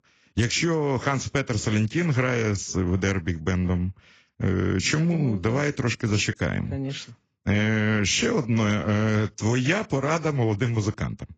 Якщо ханс Петер Салентін грає з ведер Бікбен, чому думаю, давай трошки зачекаємо? Звісно. Ще одне твоя порада молодим музикантам.